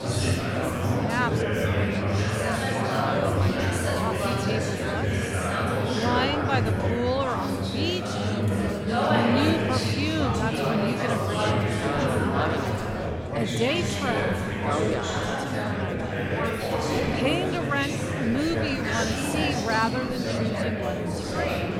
Yes. Naps. Our family loves naps. Oh, I love my nap. Coffee table books. Lying by the pool or on the beach. A new perfume. That's one you can appreciate, Gretchen. Oh, I love a new perfume. A day trip. Oh, yeah. That's a fun idea. Uh, paying to rent a movie you want to see rather than choosing one that's free.